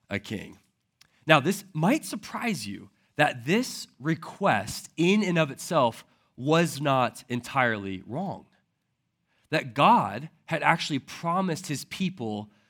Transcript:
a king now, this might surprise you that this request in and of itself was not entirely wrong. That God had actually promised his people